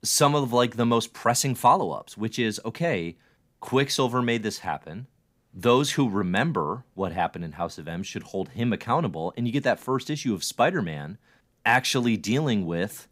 some of like the most pressing follow-ups, which is okay. Quicksilver made this happen. Those who remember what happened in House of M should hold him accountable. And you get that first issue of Spider-Man, actually dealing with